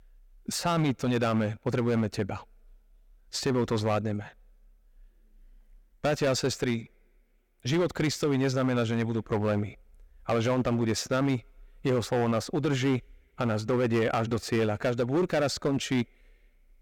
Sámi to nedáme, potrebujeme teba. S tebou to zvládneme. Bratia a sestry, život Kristovi neznamená, že nebudú problémy, ale že on tam bude s nami, jeho slovo nás udrží a nás dovedie až do cieľa. Každá búrka raz skončí,